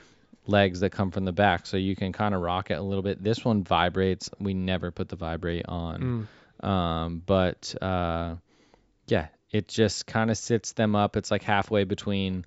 legs that come from the back, so you can kind of rock it a little bit. This one vibrates. We never put the vibrate on. Mm. Um But uh yeah, it just kind of sits them up. It's like halfway between.